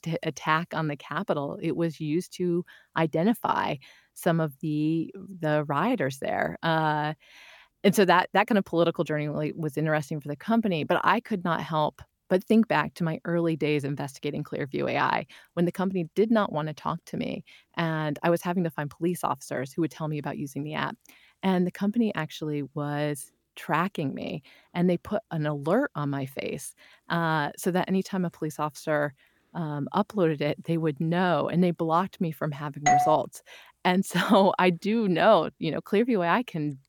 t- attack on the capital. It was used to identify some of the the rioters there, uh, and so that, that kind of political journey really was interesting for the company. But I could not help but think back to my early days investigating Clearview AI when the company did not want to talk to me, and I was having to find police officers who would tell me about using the app, and the company actually was tracking me and they put an alert on my face uh, so that anytime a police officer um, uploaded it, they would know and they blocked me from having results. And so I do know, you know, Clearview, I can